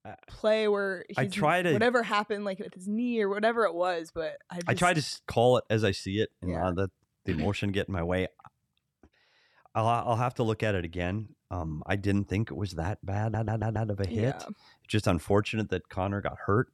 Play where he try to whatever happened like with his knee or whatever it was, but I, just, I try to call it as I see it and let yeah. the emotion get in my way. I'll I'll have to look at it again. Um, I didn't think it was that bad of a hit. Yeah. It's just unfortunate that Connor got hurt.